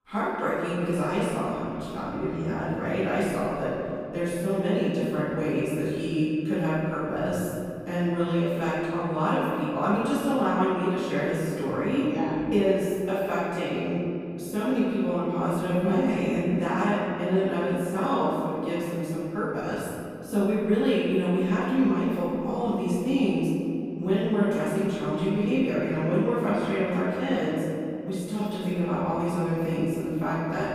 heartbreaking because I saw how much value he had, right? I saw that there's so many different ways that he could have purpose. And really affect a lot of people. I mean, just allowing me to share his story yeah. is affecting so many people in a positive way. Mm-hmm. And that in and of itself gives him some purpose. So we really, you know, we have to be mindful of all of these things when we're addressing challenging behavior. You know, when we're frustrated with our kids, we still have to think about all these other things and the fact that